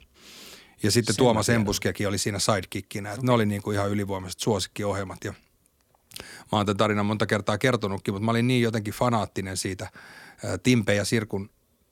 Ja sitten siinä Tuomas Embuskiakin oli siinä sidekickkinä. Okay. Ne oli niinku ihan ylivoimaiset suosikkiohjelmat. Ja... Mä oon tämän monta kertaa kertonutkin, mutta mä olin niin jotenkin fanaattinen siitä ää, Timpe ja Sirkun